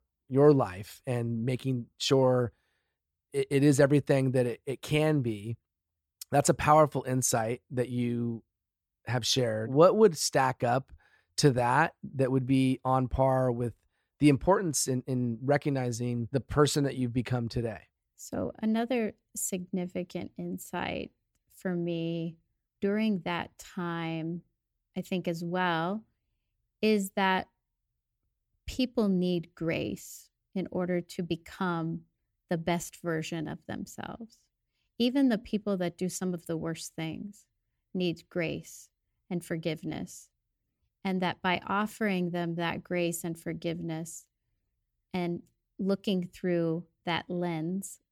your life and making sure it, it is everything that it, it can be. That's a powerful insight that you have shared. What would stack up to that that would be on par with? The importance in, in recognizing the person that you've become today. So, another significant insight for me during that time, I think as well, is that people need grace in order to become the best version of themselves. Even the people that do some of the worst things need grace and forgiveness. And that by offering them that grace and forgiveness and looking through that lens